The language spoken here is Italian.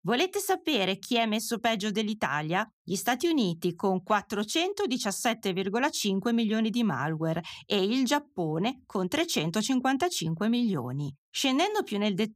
Volete sapere chi è messo peggio dell'Italia? Gli Stati Uniti con 417,5 milioni di malware e il Giappone con 355 milioni. Scendendo più nel